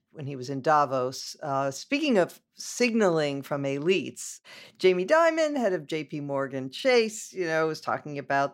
When he was in Davos, uh, speaking of signaling from elites, Jamie Dimon, head of J.P. Morgan Chase, you know, was talking about